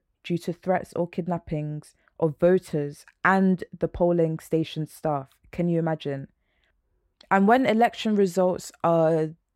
due to threats or kidnappings of voters and the polling station staff. Can you imagine? And when election results are